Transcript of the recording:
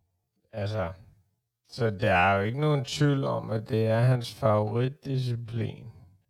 altså, så der er jo ikke nogen tvivl om, at det er hans favoritdisciplin.